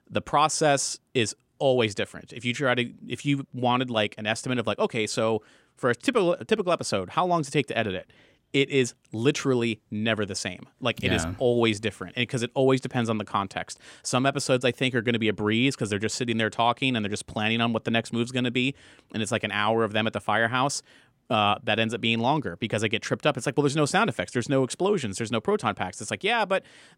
The process is always different. If you try to if you wanted like an estimate of like, okay, so for a typical a typical episode, how long does it take to edit it? It is literally never the same. Like, yeah. it is always different because it always depends on the context. Some episodes, I think, are going to be a breeze because they're just sitting there talking and they're just planning on what the next move is going to be. And it's like an hour of them at the firehouse. Uh, that ends up being longer because I get tripped up. It's like, well, there's no sound effects, there's no explosions, there's no proton packs. It's like, yeah, but